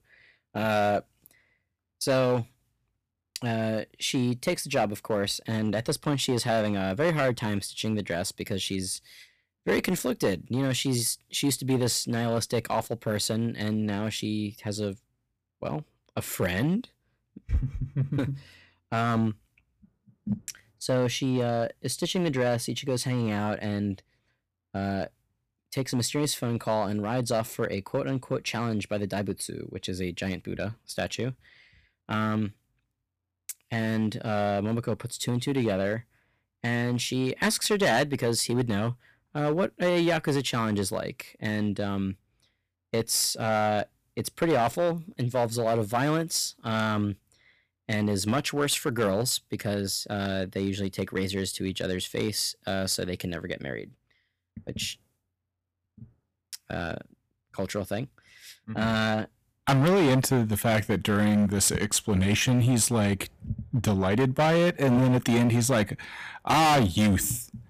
so uh she takes the job of course, and at this point she is having a very hard time stitching the dress because she's very conflicted. You know, she's she used to be this nihilistic, awful person, and now she has a well, a friend. um so she uh is stitching the dress, Ichigo's hanging out and uh takes a mysterious phone call and rides off for a quote unquote challenge by the Daibutsu, which is a giant Buddha statue. Um and uh, Momoko puts two and two together, and she asks her dad because he would know uh, what a yakuza challenge is like. And um, it's uh, it's pretty awful. involves a lot of violence, um, and is much worse for girls because uh, they usually take razors to each other's face, uh, so they can never get married, which uh, cultural thing. Mm-hmm. Uh, i'm really into the fact that during this explanation he's like delighted by it and then at the end he's like ah youth